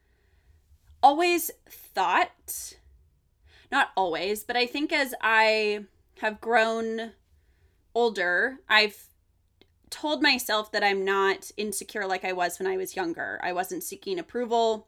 always thought, not always, but I think as I have grown older, I've Told myself that I'm not insecure like I was when I was younger. I wasn't seeking approval